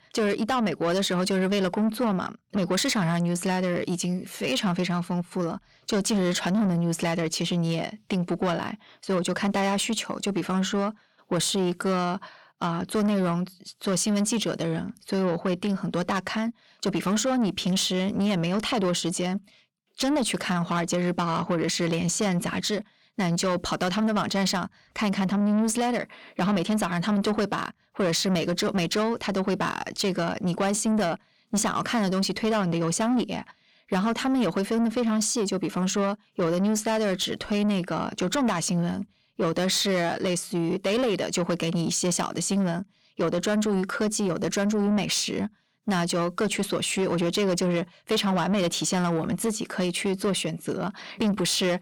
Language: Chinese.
就是一到美国的时候，就是为了工作嘛。美国市场上 newsletter 已经非常非常丰富了，就即使是传统的 newsletter，其实你也订不过来。所以我就看大家需求。就比方说我是一个啊、呃、做内容、做新闻记者的人，所以我会订很多大刊。就比方说，你平时你也没有太多时间真的去看《华尔街日报》啊，或者是《连线》杂志，那你就跑到他们的网站上看一看他们的 newsletter，然后每天早上他们都会把，或者是每个周每周他都会把这个你关心的、你想要看的东西推到你的邮箱里，然后他们也会分得非常细。就比方说，有的 newsletter 只推那个就重大新闻，有的是类似于 daily 的，就会给你一些小的新闻，有的专注于科技，有的专注于美食。那就各取所需，我觉得这个就是非常完美的体现了我们自己可以去做选择，并不是